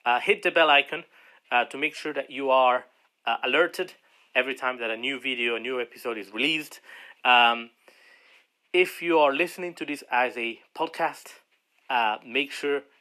uh, hit the bell icon uh, to make sure that you are uh, alerted every time that a new video a new episode is released um, if you are listening to this as a podcast uh, make sure